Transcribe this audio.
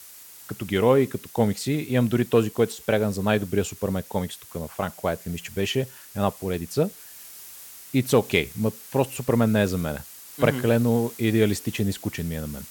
като герой и като комикси имам дори този, който спреган за най-добрия Супермен комикс тук на Франк ли мисля, че беше една поредица. И ОК, ма просто Супермен не е за мен. прекалено mm-hmm. идеалистичен и скучен ми е на мен